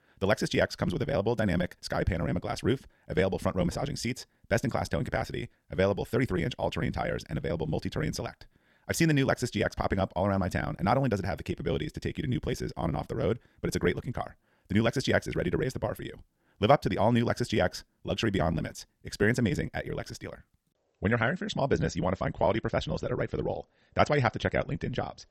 The Lexus GX comes with available dynamic sky panorama glass roof, available front row massaging seats, best in class towing capacity, available 33 inch all terrain tires, and available multi terrain select. I've seen the new Lexus GX popping up all around my town, and not only does it have the capabilities to take you to new places on and off the road, but it's a great looking car. The new Lexus GX is ready to raise the bar for you. Live up to the all new Lexus GX. Luxury beyond limits. Experience amazing at your Lexus dealer. When you're hiring for your small business, you want to find quality professionals that are right for the role. That's why you have to check out LinkedIn jobs.